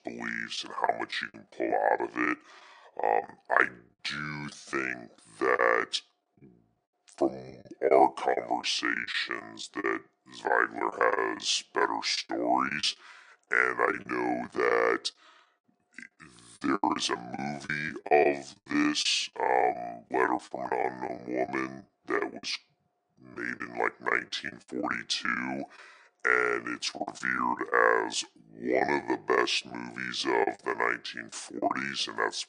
beliefs and how much you can pull out of it um, i do think that from our conversations that Zweigler has better stories and i know that there is a movie of this um, letter from an unknown woman that was made in like 1942 and it's revered as one of the best movies of the 1940s and that's